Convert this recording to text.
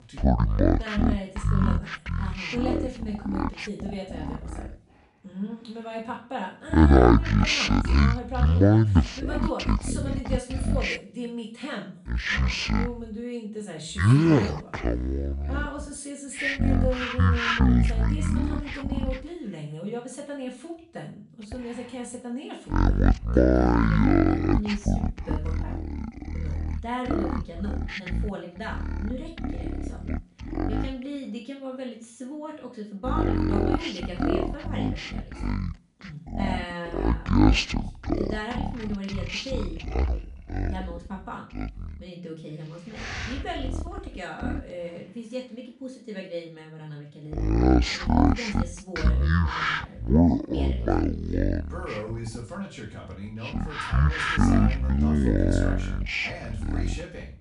pretty much a PhD Southard expert right now. And I just said, "Hey, you mind if I take a look at those?" And she said, "Yeah, come on over." So she shows me the X rays, and with my uh, expert opinion, I, I, I diagnosed it and uh, looked at it. And I asked the doctor. I said, "Hey, or I guess they're doctors at these things. I don't know. Doesn't I don't know?" But I asked her. I said, "Can you? Sh- where are my lungs here?" And so she shows me the lungs. You know,